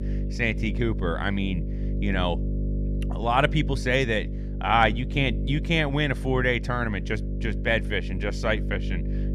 Santee Cooper. I mean, you know, a lot of people say that, uh, you can't, you can't win a four day tournament, just, just bed fishing, just sight fishing.